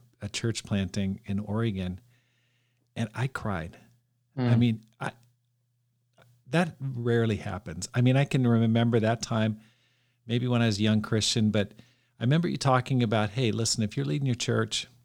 a church planting in Oregon. And I cried. Mm. I mean, I, that rarely happens. I mean, I can remember that time, maybe when I was a young Christian, but I remember you talking about hey, listen, if you're leading your church